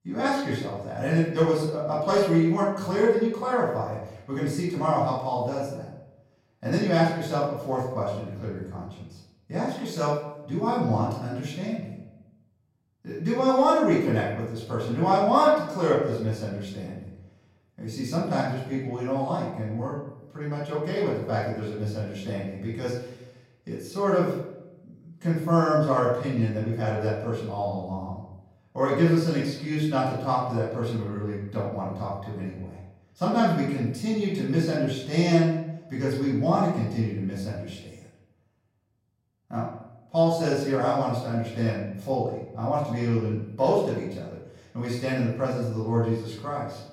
You ask yourself that. And if there was a place where you weren't clear, then you clarify it. We're going to see tomorrow how Paul does that. And then you ask yourself a fourth question to clear your conscience. You ask yourself Do I want understanding? Do I want to reconnect with this person? Do I want to clear up this misunderstanding? You see, sometimes there's people we don't like, and we're pretty much okay with the fact that there's a misunderstanding because it sort of confirms our opinion that we've had of that person all along or it gives us an excuse not to talk to that person we really don't want to talk to anyway sometimes we continue to misunderstand because we want to continue to misunderstand now paul says here i want us to understand fully i want us to be able to boast of each other when we stand in the presence of the lord jesus christ